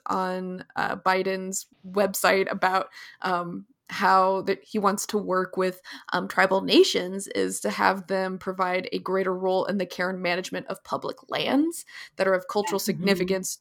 on uh, biden's website about um, how that he wants to work with um, tribal nations is to have them provide a greater role in the care and management of public lands that are of cultural significance